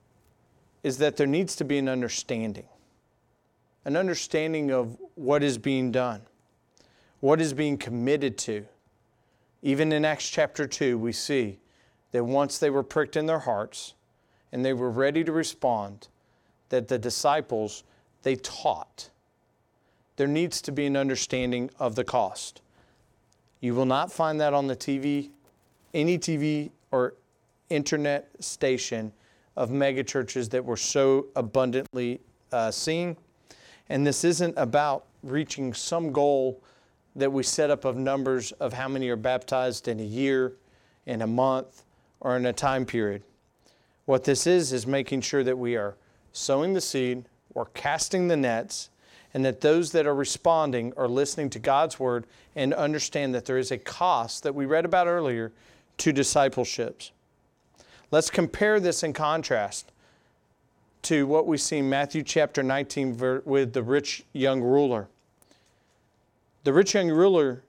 is that there needs to be an understanding, an understanding of what is being done, what is being committed to. Even in Acts chapter 2, we see. That once they were pricked in their hearts, and they were ready to respond, that the disciples they taught. There needs to be an understanding of the cost. You will not find that on the TV, any TV or internet station, of megachurches that were so abundantly uh, seen, and this isn't about reaching some goal that we set up of numbers of how many are baptized in a year, in a month. Or in a time period. what this is is making sure that we are sowing the seed, or casting the nets, and that those that are responding are listening to God's word and understand that there is a cost that we read about earlier to discipleships. Let's compare this in contrast to what we see in Matthew chapter 19 ver- with the rich young ruler. The rich young ruler